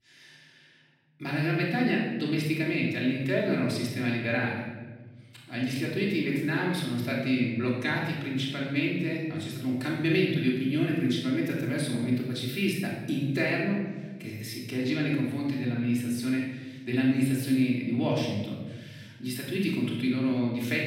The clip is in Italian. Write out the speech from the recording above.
Ma la Gran Bretagna domesticamente, all'interno, era un sistema liberale. Gli Stati Uniti in Vietnam sono stati bloccati principalmente, no, c'è stato un cambiamento di opinione principalmente attraverso il movimento pacifista interno che, che agiva nei confronti dell'amministrazione, dell'amministrazione di Washington. Gli Stati Uniti, con tutti i loro